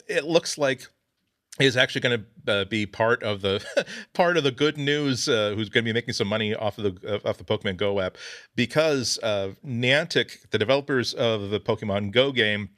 It looks like is actually going to uh, be part of the part of the good news. Uh, who's going to be making some money off of the uh, off the Pokemon Go app because uh, Niantic, the developers of the Pokemon Go game.